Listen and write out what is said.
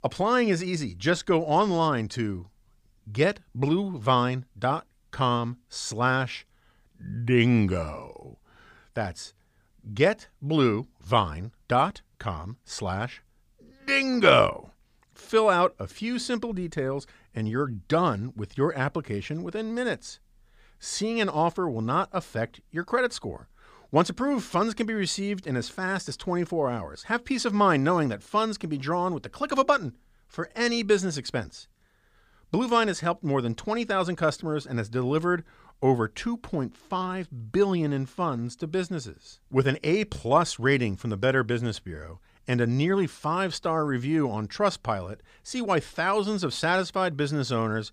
Applying is easy. Just go online to getbluevine.com/dingo. That's getbluevine.com/dingo. Fill out a few simple details and you're done with your application within minutes. Seeing an offer will not affect your credit score. Once approved, funds can be received in as fast as 24 hours. Have peace of mind knowing that funds can be drawn with the click of a button for any business expense. Bluevine has helped more than 20,000 customers and has delivered over 2.5 billion in funds to businesses with an A+ rating from the Better Business Bureau and a nearly five-star review on Trustpilot see why thousands of satisfied business owners